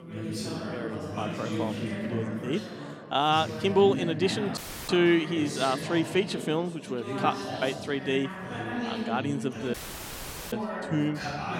directing some very high-profile music videos, indeed. Uh, Kimball, in addition to his uh, three feature films, which were *Cut*, *Bait*, *3D*, uh, *Guardians of the Tomb*